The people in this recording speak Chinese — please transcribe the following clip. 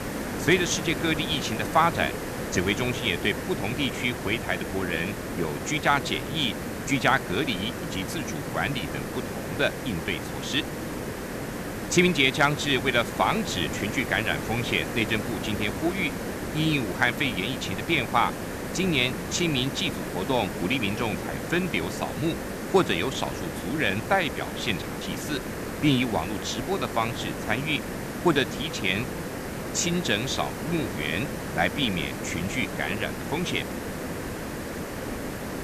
。随着世界各地疫情的发展，指挥中心也对不同地区回台的国人有居家检疫、居家隔离以及自主管理等不同的应对措施。清明节将至，为了防止群聚感染风险，内政部今天呼吁，因应武汉肺炎疫情的变化，今年清明祭祖活动鼓励民众采分流扫墓，或者由少数族人代表现场祭祀，并以网络直播的方式参与，或者提前。清整扫墓园，来避免群聚感染的风险